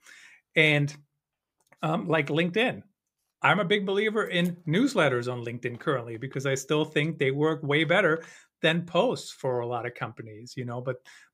and um, like linkedin i'm a big believer in newsletters on linkedin currently because i still think they work way better than posts for a lot of companies you know but